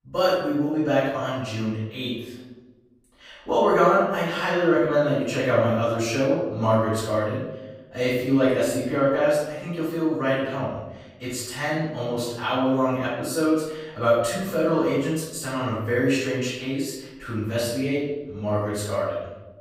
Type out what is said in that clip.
but we will be back on June 8th. While we're gone, I highly recommend that you check out my other show, Margaret's Garden. If you like SCP Archives, I think you'll feel right at home. It's 10 almost hour long episodes about two federal agents sent on a very strange case to investigate Margaret's Garden.